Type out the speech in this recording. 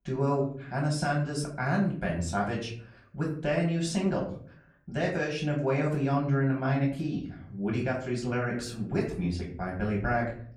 duo Hannah Sanders and Ben Savage, with their new single, their version of Way Over Yonder in a Minor Key, Woody Guthrie's lyrics with music by Billy Bragg,